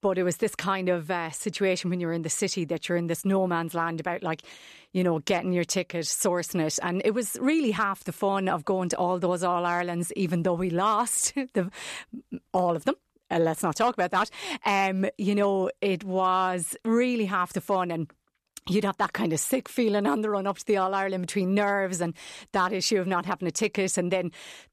but it was this kind of uh, situation when you're in the city that you're in this no man's land about like, you know, getting your ticket, sourcing it, and it was really half the fun of going to all those All Irelands, even though we lost the, all of them. Uh, let's not talk about that. Um, you know, it was really half the fun and. You'd have that kind of sick feeling on the run up to the All Ireland between nerves and that issue of not having a ticket. And then